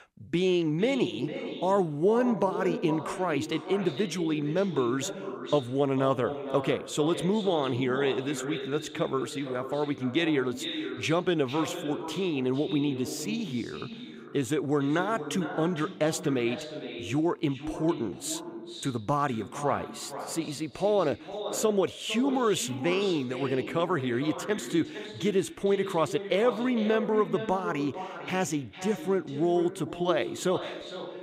being many are one body in christ and individually members of one another okay so let's move on here this week let's cover see how far we can get here let's jump into verse 14 and what we need to see here is that we're not to underestimate your importance to the body of Christ. See, you see, Paul in a somewhat humorous vein that we're going to cover here. He attempts to get his point across that every member of the body has a different role to play. So,